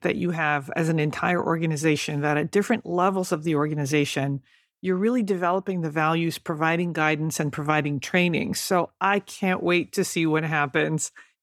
that you have as an entire organization that at different levels of the organization you're really developing the values providing guidance and providing training so i can't wait to see what happens